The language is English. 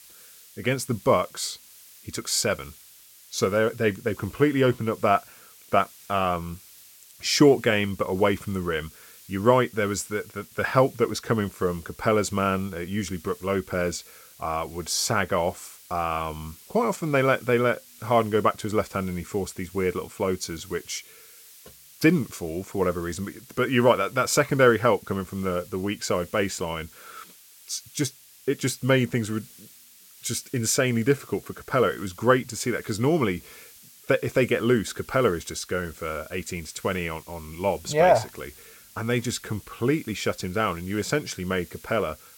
Against the Bucks, he took seven. So they they have completely opened up that that um, short game, but away from the rim. You're right. There was the the, the help that was coming from Capella's man. Usually, Brooke Lopez uh, would sag off. Um, quite often, they let they let Harden go back to his left hand, and he forced these weird little floaters, which didn't fall for whatever reason. But, but you're right that, that secondary help coming from the, the weak side baseline. Just it just made things just insanely difficult for Capella. It was great to see that because normally, if they get loose, Capella is just going for eighteen to twenty on, on lobs yeah. basically, and they just completely shut him down. And you essentially made Capella